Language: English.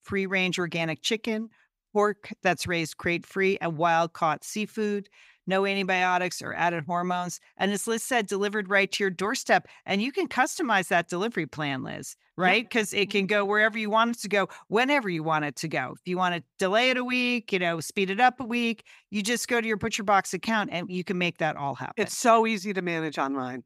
free range organic chicken, pork that's raised crate free, and wild caught seafood no antibiotics or added hormones and as liz said delivered right to your doorstep and you can customize that delivery plan liz right because yep. it can go wherever you want it to go whenever you want it to go if you want to delay it a week you know speed it up a week you just go to your butcher box account and you can make that all happen it's so easy to manage online